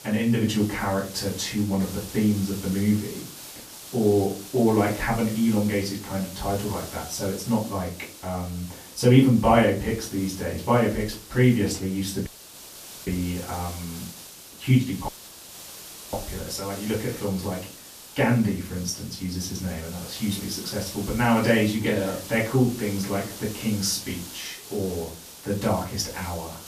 an individual character to one of the themes of the movie or or like have an elongated kind of title like that so it's not like um so even biopics these days biopics previously used to be um hugely popular so like you look at films like Gandhi, for instance, uses his name and that was hugely successful. But nowadays you get yeah. they're called things like the King's Speech or The Darkest Hour,